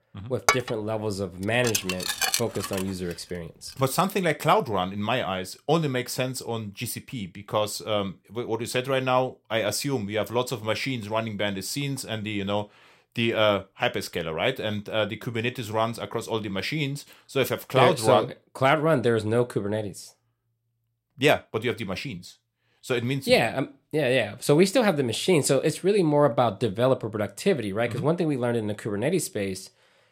with different levels of management focused on user experience but something like cloud run in my eyes only makes sense on gcp because um, what you said right now i assume we have lots of machines running behind the scenes and the you know the uh, hyperscaler, right? And uh, the Kubernetes runs across all the machines. So if you have cloud yeah, so run. Cloud run, there's no Kubernetes. Yeah, but you have the machines. So it means. Yeah, it. Um, yeah, yeah. So we still have the machines. So it's really more about developer productivity, right? Because mm-hmm. one thing we learned in the Kubernetes space